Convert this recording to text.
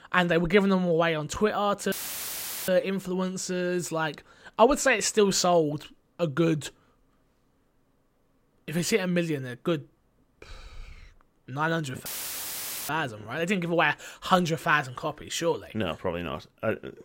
and they were giving them away on Twitter to influencers. Like, I would say it's still sold a good. If it's hit a million, a good. 900,000, right? They didn't give away 100,000 copies, surely. No, probably not.